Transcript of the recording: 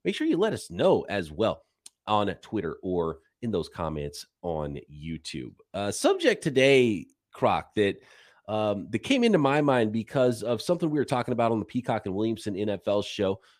make sure you let us know as well on Twitter or in those comments on YouTube. Uh, subject today. Croc that um, that came into my mind because of something we were talking about on the Peacock and Williamson NFL show